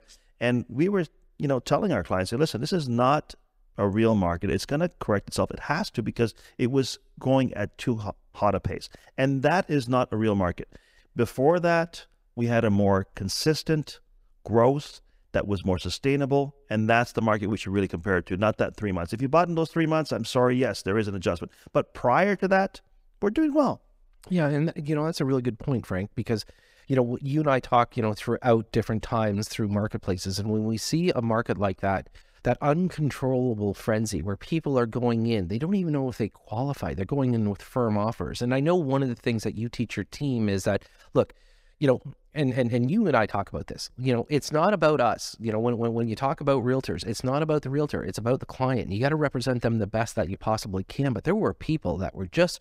And we were, you know, telling our clients, "Say, hey, listen, this is not." A real market, it's going to correct itself. It has to because it was going at too hot a pace. And that is not a real market. Before that, we had a more consistent growth that was more sustainable. And that's the market we should really compare it to, not that three months. If you bought in those three months, I'm sorry, yes, there is an adjustment. But prior to that, we're doing well. Yeah. And, you know, that's a really good point, Frank, because, you know, you and I talk, you know, throughout different times through marketplaces. And when we see a market like that, that uncontrollable frenzy where people are going in they don't even know if they qualify they're going in with firm offers and i know one of the things that you teach your team is that look you know and and and you and i talk about this you know it's not about us you know when when, when you talk about realtors it's not about the realtor it's about the client you got to represent them the best that you possibly can but there were people that were just